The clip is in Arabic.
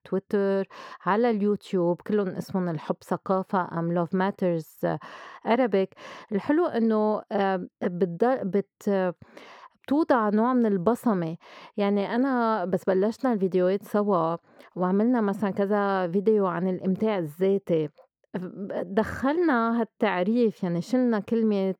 تويتر على اليوتيوب كلهم اسمهم الحب ثقافه ام لوف ماترز الحلو انه بت... بتوضع بت نوع من البصمه يعني انا بس بلشنا الفيديوهات سوا وعملنا مثلا كذا فيديو عن الامتاع الذاتي دخلنا هالتعريف يعني شلنا